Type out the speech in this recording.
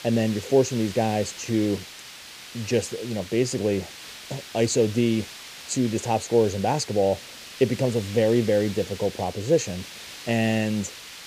and then you're forcing these guys to just you know basically ISO D to the top scorers in basketball, it becomes a very, very difficult proposition. And